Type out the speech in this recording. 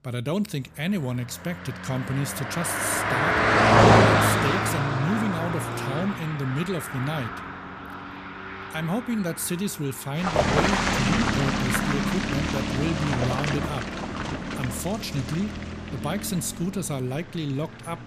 But I don't think anyone expected companies to just start pulling up stakes and moving out of town in the middle of the night. I'm hoping that cities will find a way to repurpose the equipment that will be rounded up. Unfortunately, the bikes and scooters are likely locked up